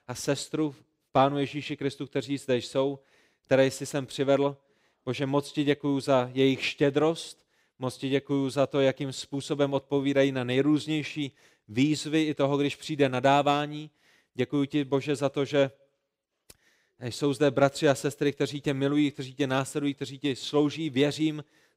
a sestru, pánu Ježíši Kristu, kteří zde jsou, které jsi sem přivedl. Bože, moc ti děkuji za jejich štědrost, Moc ti děkuji za to, jakým způsobem odpovídají na nejrůznější výzvy i toho, když přijde nadávání. Děkuji ti, Bože, za to, že a jsou zde bratři a sestry, kteří tě milují, kteří tě následují, kteří tě slouží, věřím